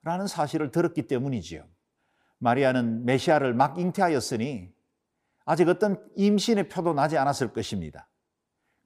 사실을 들었기 때문이지요. 마리아는 메시아를 막 잉태하였으니 아직 어떤 임신의 표도 나지 않았을 것입니다.